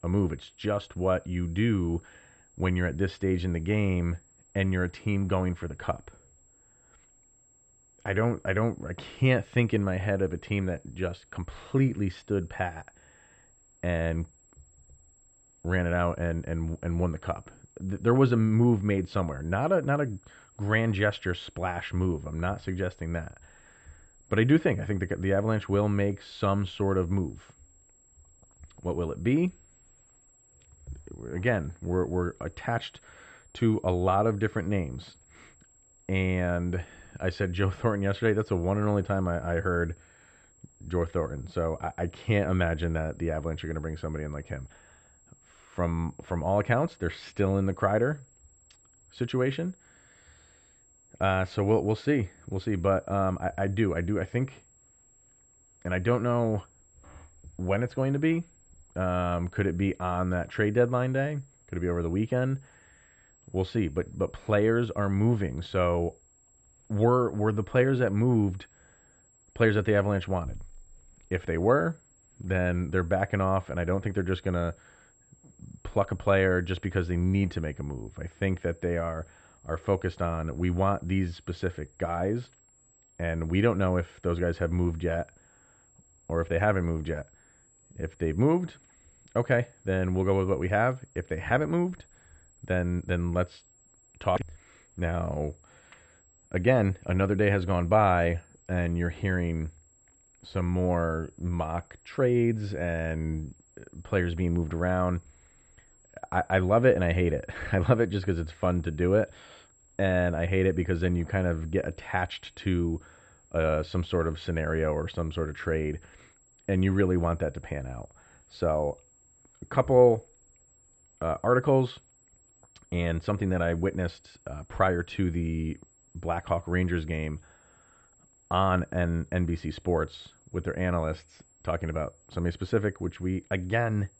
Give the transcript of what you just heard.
a move it's just what you do when you're at this stage in the game and you're a team going for the cup I don't I don't I can't think in my head of a team that just completely stood Pat and ran it out and, and and won the cup. There was a move made somewhere not a not a grand gesture splash move. I'm not suggesting that but I do think I think the, the avalanche will make some sort of move. What will it be? Again, we're, we're attached to a lot of different names and i said joe thornton yesterday that's the one and only time i, I heard joe thornton so I, I can't imagine that the avalanche are going to bring somebody in like him from from all accounts they're still in the cryder situation uh so we'll we'll see we'll see but um I, I do i do i think and i don't know when it's going to be um could it be on that trade deadline day could it be over the weekend we'll see but but players are moving so were were the players that moved players that the avalanche wanted if they were then they're backing off and i don't think they're just going to pluck a player just because they need to make a move i think that they are are focused on we want these specific guys and we don't know if those guys have moved yet or if they haven't moved yet if they've moved okay then we'll go with what we have if they haven't moved then, then let's talk. Now, again, another day has gone by and you're hearing some more mock trades and players being moved around. I, I love it and I hate it. I love it just because it's fun to do it. And I hate it because then you kind of get attached to uh, some sort of scenario or some sort of trade and you really want that to pan out. So, a couple uh, articles. And something that I witnessed uh, prior to the Blackhawk Rangers game on NBC Sports with their analysts talking about something specific, which we again